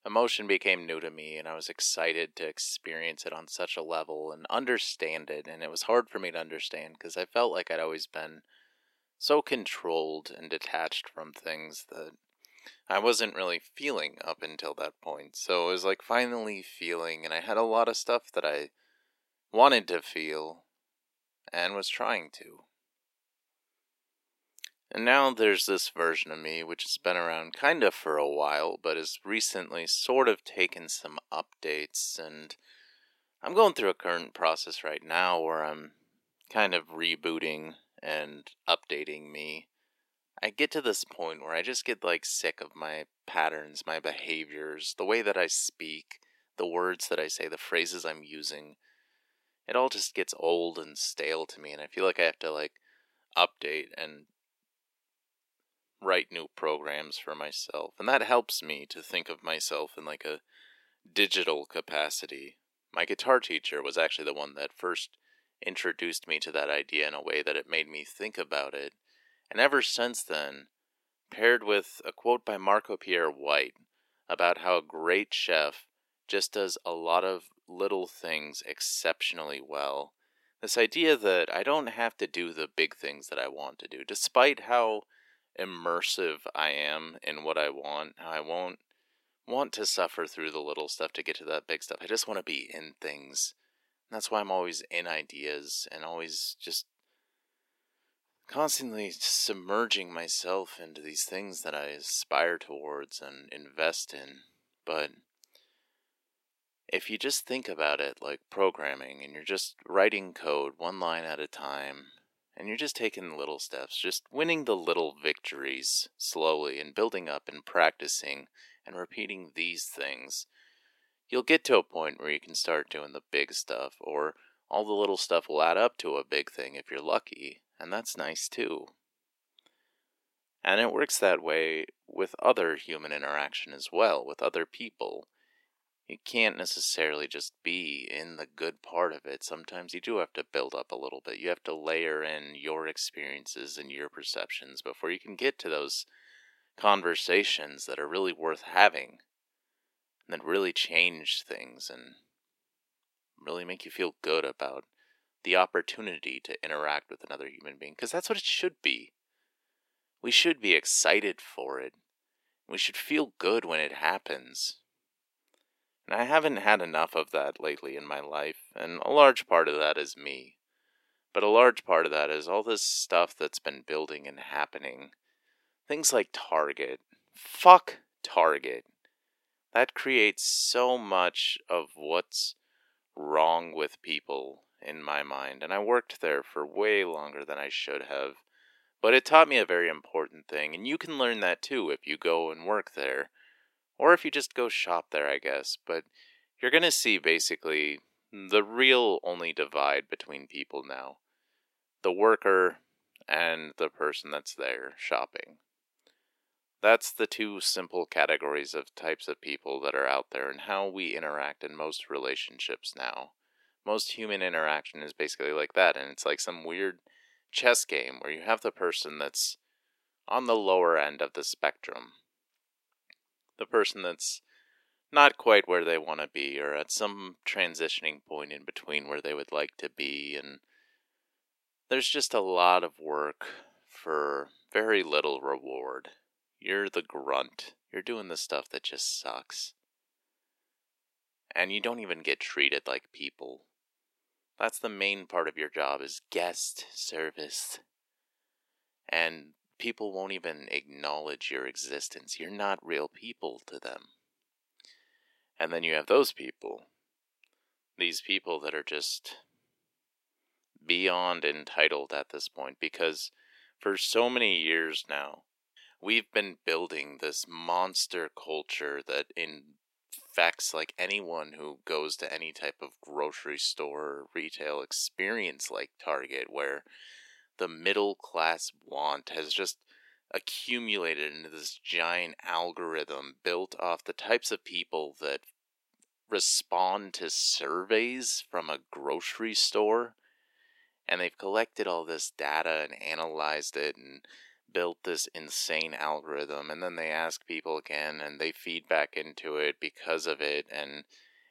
Emotion became new to me and I was excited to experience it on such a level and understand it. And it was hard for me to understand because I felt like I'd always been. So controlled and detached from things that I wasn't really feeling up until that point. So it was like finally feeling, and I had a lot of stuff that I wanted to feel and was trying to. And now there's this version of me which has been around kind of for a while, but has recently sort of taken some updates. And I'm going through a current process right now where I'm kind of rebooting. And updating me, I get to this point where I just get like sick of my patterns, my behaviors, the way that I speak, the words that I say, the phrases I'm using. It all just gets old and stale to me, and I feel like I have to like update and write new programs for myself. And that helps me to think of myself in like a digital capacity. My guitar teacher was actually the one that first. Introduced me to that idea in a way that it made me think about it. And ever since then, paired with a quote by Marco Pierre White about how a great chef just does a lot of little things exceptionally well. This idea that I don't have to do the big things that I want to do, despite how immersive I am in what I want, I won't want to suffer through the little stuff to get to that big stuff. I just want to be in things. That's why I'm always in ideas and always just constantly submerging myself into these things that I aspire towards and invest in. But if you just think about it like programming and you're just writing code one line at a time and you're just taking little steps, just winning the little victories slowly and building up and practicing and repeating these things. You'll get to a point where you can start doing the big stuff, or all the little stuff will add up to a big thing if you're lucky, and that's nice too. And it works that way with other human interaction as well, with other people. You can't necessarily just be in the good part of it. Sometimes you do have to build up a little bit, you have to layer in your experiences and your perceptions before you can get to those conversations that are really worth having and that really change things and really make you feel good about the opportunity to interact with another human being cuz that's what it should be we should be excited for it we should feel good when it happens and i haven't had enough of that lately in my life and a large part of that is me but a large part of that is all this stuff that's been building and happening things like target fuck target that creates so much of what's wrong with people in my mind. And I worked there for way longer than I should have. But it taught me a very important thing. And you can learn that too if you go and work there. Or if you just go shop there, I guess. But you're going to see basically the real only divide between people now the worker and the person that's there shopping. That's the two simple categories of types of people that are out there, and how we interact in most relationships now. Most human interaction is basically like that, and it's like some weird chess game where you have the person that's on the lower end of the spectrum the person that's not quite where they want to be, or at some transitioning point in between where they would like to be, and there's just a lot of work for very little reward. You're the grunt. You're doing the stuff that just sucks. And you don't even get treated like people. That's the main part of your job is guest service. And people won't even acknowledge your existence. You're not real people to them. And then you have those people. These people that are just beyond entitled at this point because for so many years now we've been building this monster culture that infects like anyone who goes to any type of grocery store or retail experience like target where the middle class want has just accumulated into this giant algorithm built off the types of people that respond to surveys from a grocery store and they've collected all this data and analyzed it and Built this insane algorithm, and then they ask people again, and they feed back into it because of it. And